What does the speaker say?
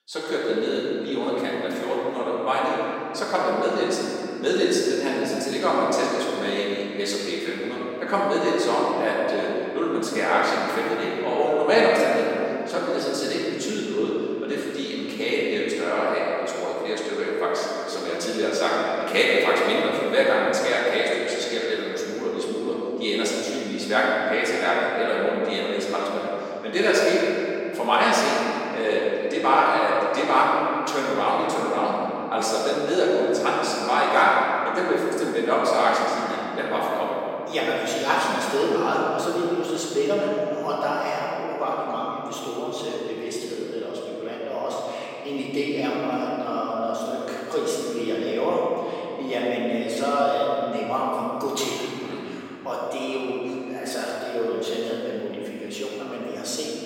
Så kørte den ned lige underkanten af 1400 og på vej ned. Så kom der en meddelelse, Meddelsen, den handlede sådan set ikke om, at Tesla skulle med ind i S&P 500. Der kom meddelelse om, at nu ville man skære aktien i femtedel, og under normale omstændigheder, så ville det sådan set ikke betyde noget, og det er fordi, en kage bliver jo ikke større af at blive skåret i flere stykker, jo faktisk, som jeg tidligere har sagt, en kage bliver faktisk mindre, for hver gang man skærer et kagestykke, så sker der det, at nogle smuler, og de smuler, de ender sandsynligvis hverken på kagetallærkenen eller i munden, de ender i skraldespanden. Men det, der er sket for mig at se, det var, at det var turnaround i turnarounden, altså den nedadgående trend, som var i gang, jamen den bliver fuldstændig vendt op, og så er aktien sidenhen, den er bare fordoblet. Ja, man kan jo sige, at aktien er steget meget, og så lige pludselig splitter man og der er jo åbenbart i mange investorers bevidsthed, eller spekulanter også, en idé om, at når, når stykprisen bliver lavere, jamen så er den nemmere at gå til. Mm. Og det er, jo, altså, det er jo en sandhed med modifikationer, men vi har set